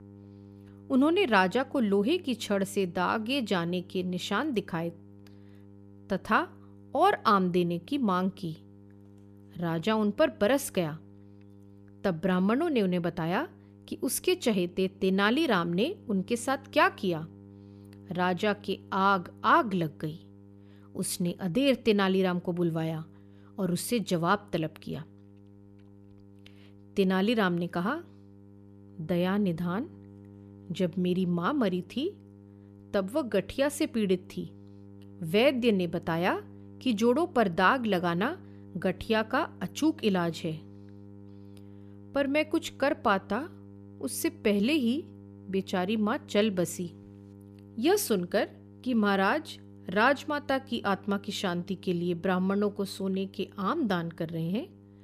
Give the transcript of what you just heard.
उन्होंने राजा को लोहे की छड़ से दागे जाने के निशान दिखाए तथा और आम देने की मांग की राजा उन पर बरस गया तब ब्राह्मणों ने उन्हें बताया कि उसके चहेते तेनालीराम ने उनके साथ क्या किया राजा के आग आग लग गई उसने अधेर तेनालीराम को बुलवाया और उससे जवाब तलब किया तेनालीराम ने कहा दया निधान जब मेरी माँ मरी थी तब वह गठिया से पीड़ित थी वैद्य ने बताया कि जोड़ों पर दाग लगाना गठिया का अचूक इलाज है पर मैं कुछ कर पाता उससे पहले ही बेचारी माँ चल बसी यह सुनकर कि महाराज राजमाता की आत्मा की शांति के लिए ब्राह्मणों को सोने के आम दान कर रहे हैं